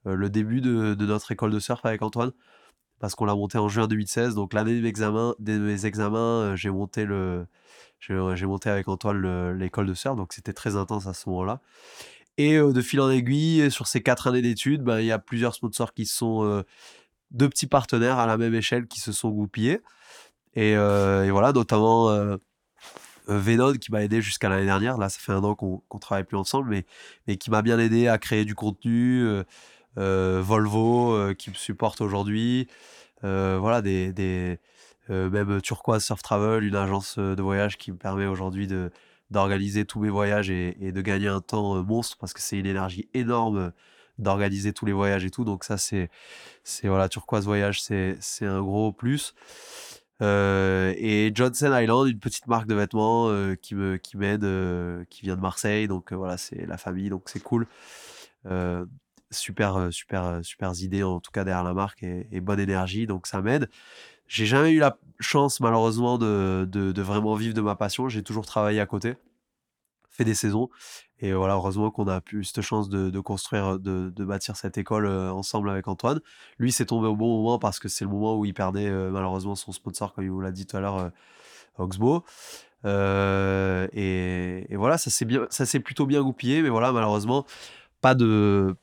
le début de, de notre école de surf avec Antoine parce qu'on l'a monté en juin 2016. Donc l'année de mes examens, dès mes examens j'ai, monté le, j'ai, j'ai monté avec Antoine le, l'école de surf, donc c'était très intense à ce moment-là. Et de fil en aiguille, sur ces quatre années d'études, ben, il y a plusieurs sponsors qui sont euh, deux petits partenaires à la même échelle qui se sont goupillés. Et, euh, et voilà, notamment euh, Venon qui m'a aidé jusqu'à l'année dernière. Là, ça fait un an qu'on ne travaille plus ensemble, mais, mais qui m'a bien aidé à créer du contenu. Euh, Volvo euh, qui me supporte aujourd'hui. Euh, voilà, des, des, euh, même Turquoise Surf Travel, une agence de voyage qui me permet aujourd'hui de d'organiser tous mes voyages et, et de gagner un temps euh, monstre parce que c'est une énergie énorme d'organiser tous les voyages et tout donc ça c'est c'est voilà turquoise voyage c'est c'est un gros plus euh, et Johnson Island une petite marque de vêtements euh, qui me qui m'aide euh, qui vient de Marseille donc euh, voilà c'est la famille donc c'est cool euh, super super super idée en tout cas derrière la marque et, et bonne énergie donc ça m'aide j'ai jamais eu la chance, malheureusement, de, de de vraiment vivre de ma passion. J'ai toujours travaillé à côté, fait des saisons, et voilà, heureusement qu'on a pu cette chance de de construire, de de bâtir cette école ensemble avec Antoine. Lui, c'est tombé au bon moment parce que c'est le moment où il perdait malheureusement son sponsor, comme il vous l'a dit tout à l'heure, à Oxbow. Euh, et, et voilà, ça s'est bien, ça s'est plutôt bien goupillé, mais voilà, malheureusement. Pas de,